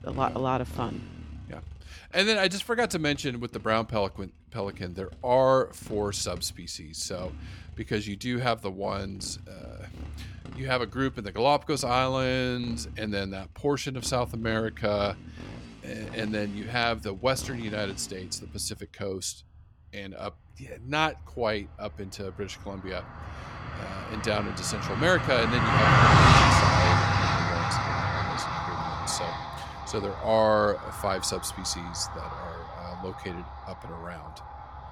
a lot yeah. a lot of fun yeah and then i just forgot to mention with the brown pelican pelican there are four subspecies so because you do have the ones uh, you have a group in the galapagos islands and then that portion of south america and, and then you have the western united states the pacific coast and up yeah, not quite up into British Columbia uh, and down into Central America, and then you have the Atlantic side, and then the ones in the Bahamas and Caribbean. So, so there are five subspecies that are uh, located up and around,